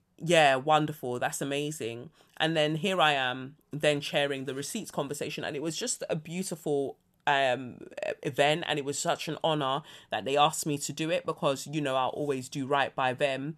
yeah wonderful that's amazing and then here I am then chairing the receipts conversation and it was just a beautiful um event and it was such an honor that they asked me to do it because you know I'll always do right by them